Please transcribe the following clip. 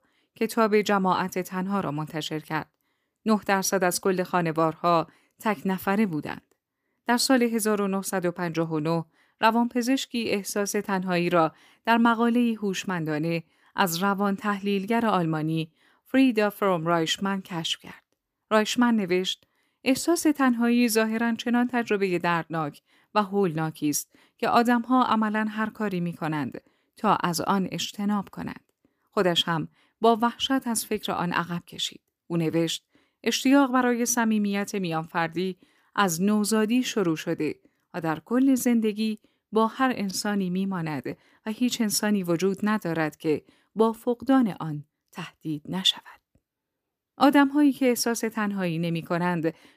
کتاب جماعت تنها را منتشر کرد. 9 درصد از کل خانوارها تک نفره بودند. در سال 1959 روانپزشکی احساس تنهایی را در مقاله هوشمندانه از روان تحلیلگر آلمانی فریدا فروم رایشمن کشف کرد. رایشمن نوشت احساس تنهایی ظاهرا چنان تجربه دردناک و هولناکی است که آدمها عملا هر کاری می کنند تا از آن اجتناب کنند. خودش هم با وحشت از فکر آن عقب کشید. او نوشت اشتیاق برای صمیمیت میانفردی از نوزادی شروع شده و در کل زندگی با هر انسانی می ماند و هیچ انسانی وجود ندارد که با فقدان آن تهدید نشود. آدم هایی که احساس تنهایی نمی کنند،